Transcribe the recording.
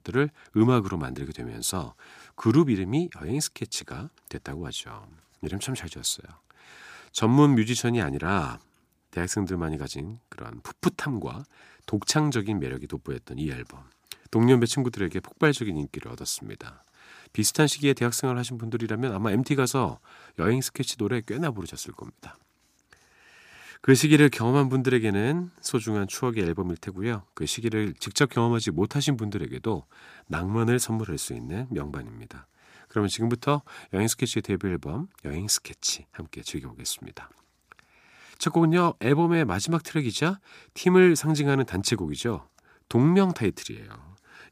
음악으로 만들게 되면서 그룹 이름이 여행 스케치가 됐다고 하죠. 이름 참잘 지었어요. 전문 뮤지션이 아니라 대학생들만이 가진 그런 풋풋함과 독창적인 매력이 돋보였던 이 앨범. 동년배 친구들에게 폭발적인 인기를 얻었습니다. 비슷한 시기에 대학생을 하신 분들이라면 아마 MT 가서 여행 스케치 노래 꽤나 부르셨을 겁니다. 그 시기를 경험한 분들에게는 소중한 추억의 앨범일 테고요. 그 시기를 직접 경험하지 못하신 분들에게도 낭만을 선물할 수 있는 명반입니다. 그러면 지금부터 여행스케치의 데뷔 앨범 여행스케치 함께 즐겨보겠습니다. 첫 곡은요 앨범의 마지막 트랙이자 팀을 상징하는 단체곡이죠. 동명 타이틀이에요.